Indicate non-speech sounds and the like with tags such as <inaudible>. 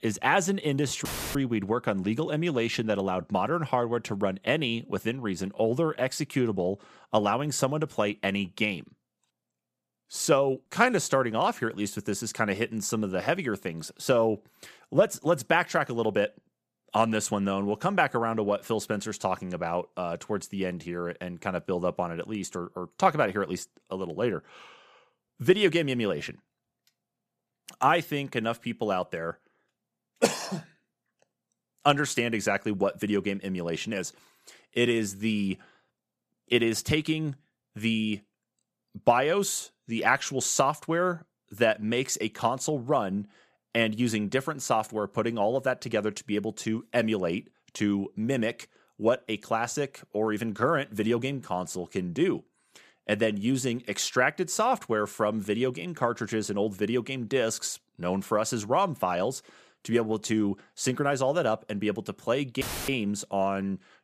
is as an industry we'd work on legal emulation that allowed modern hardware to run any, within reason, older executable, allowing someone to play any game so kind of starting off here at least with this is kind of hitting some of the heavier things so let's let's backtrack a little bit on this one though and we'll come back around to what phil spencer's talking about uh, towards the end here and kind of build up on it at least or, or talk about it here at least a little later video game emulation i think enough people out there <coughs> understand exactly what video game emulation is it is the it is taking the BIOS, the actual software that makes a console run, and using different software, putting all of that together to be able to emulate, to mimic what a classic or even current video game console can do. And then using extracted software from video game cartridges and old video game discs, known for us as ROM files, to be able to synchronize all that up and be able to play games on